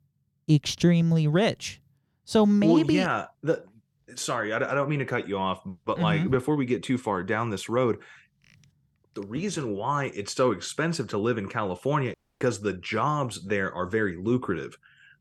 extremely rich. So maybe well, yeah. The sorry, I, I don't mean to cut you off, but like mm-hmm. before we get too far down this road the reason why it's so expensive to live in california because the jobs there are very lucrative